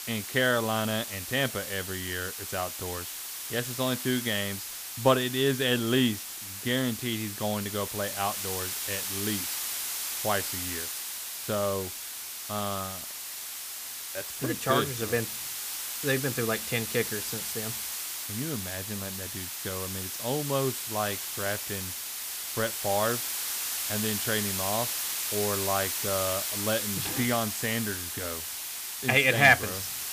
in Carolina and Tampa every year. It's outdoors. Yes, it's only two games, but it is at least guaranteed he's going to go play outdoors at least twice a year. So uh, that's pretty good. The Chargers good, have been. They've been through like 10 kickers since then. Can you imagine letting that dude go? I mean, it's almost like drafting Brett Favre and then trading him off or like uh, letting Dion Sanders go. It's hey, insane, it happens.